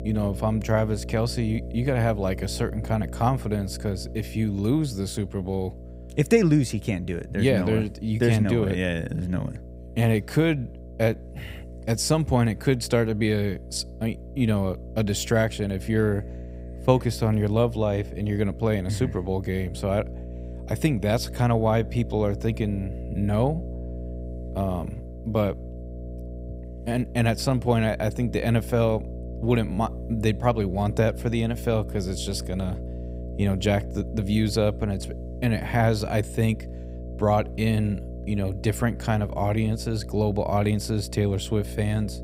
you know if I'm Travis Kelsey, you, you got to have like a certain kind of confidence because if you lose the Super Bowl, if they lose, he can't do it. Yeah, you can't do it. Yeah, there's no way. And it could at, at some point it could start to be a, a you know a, a distraction if you're focused on your love life and you're going to play in a mm-hmm. Super Bowl game. So I I think that's kind of why people are thinking no, um, but. And, and at some point I, I think the NFL wouldn't mo- they'd probably want that for the NFL because it's just gonna you know jack the, the views up and it's and it has, I think brought in you know different kind of audiences, global audiences, Taylor Swift fans,